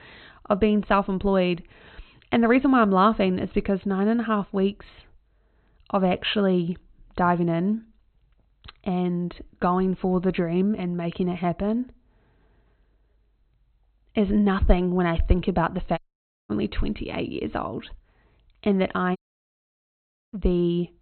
Of being self employed. And the reason why I'm laughing is because nine and a half weeks of actually diving in and going for the dream and making it happen is nothing when I think about the fact only 28 years old and that I the